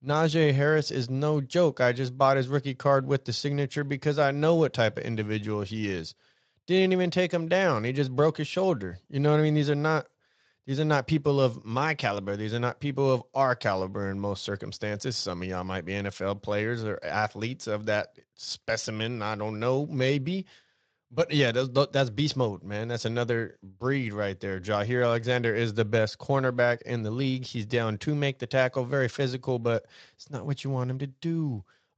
Najee Harris is no joke. I just bought his rookie card with the signature because I know what type of individual he is. Didn't even take him down. He just broke his shoulder. You know what I mean? These are not these are not people of my caliber. These are not people of our caliber in most circumstances. Some of y'all might be NFL players or athletes of that specimen. I don't know, maybe. But yeah, that's beast mode, man. That's another breed right there. Jahir Alexander is the best cornerback in the league. He's down to make the tackle, very physical. But it's not what you want him to do.